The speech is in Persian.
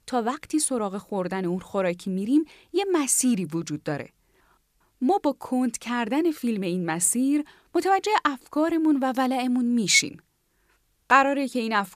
تا وقتی سراغ خوردن اون خوراکی میریم یه مسیری وجود داره ما با کند کردن فیلم این مسیر متوجه افکارمون و ولعمون میشیم قراره که این